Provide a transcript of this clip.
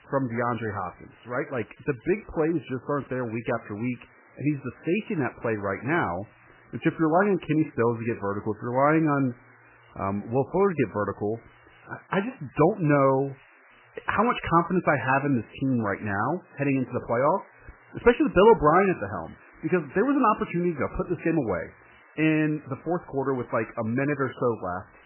from DeAndre Hopkins, right? Like, the big plays just aren't there week after week, and he's the safety net play right now. And so, if you're relying on Kenny Stills to get vertical, if you're relying on um, Will Fuller to get vertical, I-, I just don't know how much confidence I have in this team right now heading into the playoffs, especially with Bill O'Brien at the helm, because there was an opportunity to put this game away in the fourth quarter with like a minute or so left.